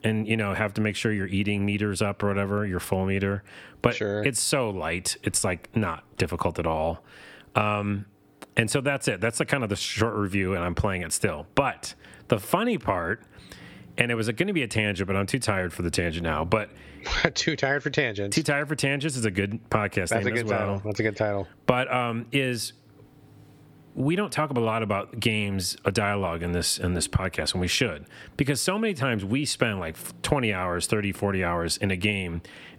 and you know have to make sure you're eating meters up or whatever your full meter but sure. it's so light it's like not difficult at all um and so that's it that's the like kind of the short review and i'm playing it still but the funny part and it was going to be a tangent but i'm too tired for the tangent now but too tired for tangents too tired for tangents is a good podcast that's name a good as well. title that's a good title but um is we don't talk a lot about games a dialogue in this in this podcast and we should because so many times we spend like 20 hours 30 40 hours in a game